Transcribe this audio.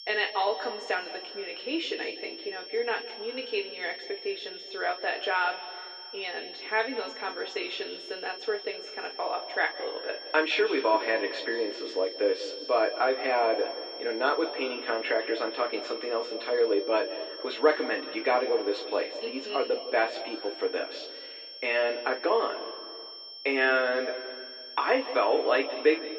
And it all comes down to the communication, I think. you know, if you're not communicating your expectations throughout that job and having those conversations, then that's where things kind of fall off track a little bit. I'm sure we've all had experiences like this, but I've had, you know, not with painting contractors, I'm talking something else entirely, but it was recommended, you got to go to this place. These mm-hmm. are the best people for this. And I've gone. And I felt like they'